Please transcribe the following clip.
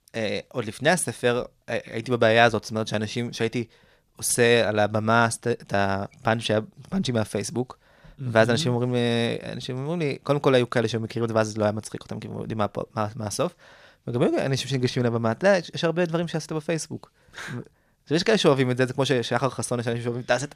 עוד לפני הספר, הייתי בבעיה הזאת, זאת אומרת שאנשים, שהייתי עושה על הבמה את הפאנצ'י מהפייסבוק, ואז mm-hmm. אנשים, אומרים, אנשים אומרים לי, קודם כל היו כאלה שמכירים את זה, ואז זה לא היה מצחיק אותם, כי הם יודעים מה הסוף. אני אנשים שניגשים לבמה, יש הרבה דברים שעשית בפייסבוק. יש כאלה שאוהבים את זה, זה כמו ששחר חסון, יש אנשים שאוהבים, אתה את